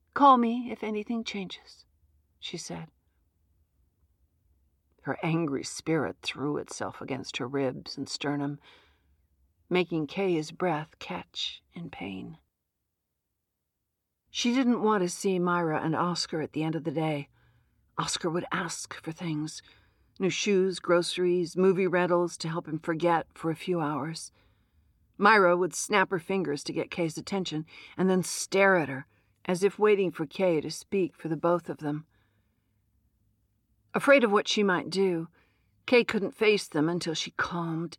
Call me if anything changes, she said. Her angry spirit threw itself against her ribs and sternum, making Kay's breath catch in pain. She didn't want to see Myra and Oscar at the end of the day. Oscar would ask for things. New shoes, groceries, movie rentals to help him forget for a few hours. Myra would snap her fingers to get Kay's attention and then stare at her, as if waiting for Kay to speak for the both of them. Afraid of what she might do, Kay couldn't face them until she calmed